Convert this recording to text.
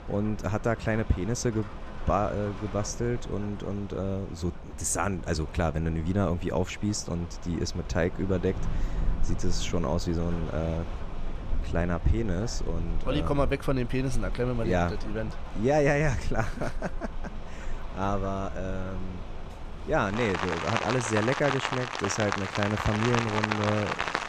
und hat da kleine Penisse geba- gebastelt und und äh, so das sah, also klar, wenn du eine Wiener irgendwie aufspießt und die ist mit Teig überdeckt, sieht es schon aus wie so ein äh, kleiner Penis und. Olli, ähm, komm mal weg von den Penissen, erklär mir mal ja. das Event. Ja, ja, ja, klar. Aber ähm, ja, nee, hat alles sehr lecker geschmeckt, ist halt eine kleine Familienrunde.